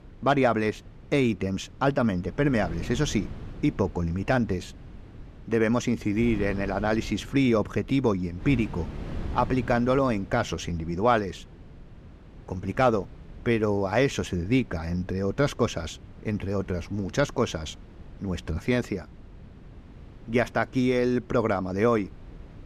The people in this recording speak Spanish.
variables e ítems altamente permeables, eso sí, y poco limitantes. Debemos incidir en el análisis free, objetivo y empírico, aplicándolo en casos individuales. Complicado. Pero a eso se dedica, entre otras cosas, entre otras muchas cosas, nuestra ciencia. Y hasta aquí el programa de hoy.